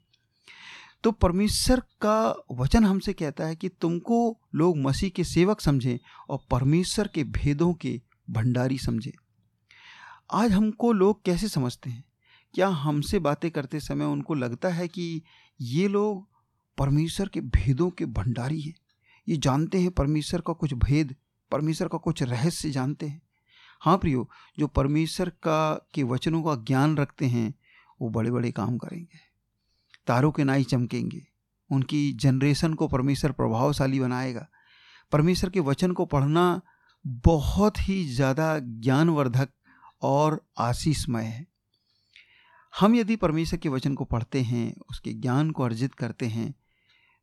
तो परमेश्वर का वचन हमसे कहता है कि तुमको लोग मसीह के सेवक समझें और परमेश्वर के भेदों के भंडारी समझें आज हमको लोग कैसे समझते हैं क्या हमसे बातें करते समय उनको लगता है कि ये लोग परमेश्वर के भेदों के भंडारी हैं ये जानते हैं परमेश्वर का कुछ भेद परमेश्वर का कुछ रहस्य जानते हैं हाँ प्रियो जो परमेश्वर का के वचनों का ज्ञान रखते हैं वो बड़े बड़े काम करेंगे तारों के नाई चमकेंगे उनकी जनरेशन को परमेश्वर प्रभावशाली बनाएगा परमेश्वर के वचन को पढ़ना बहुत ही ज़्यादा ज्ञानवर्धक और आशीषमय है हम यदि परमेश्वर के वचन को पढ़ते हैं उसके ज्ञान को अर्जित करते हैं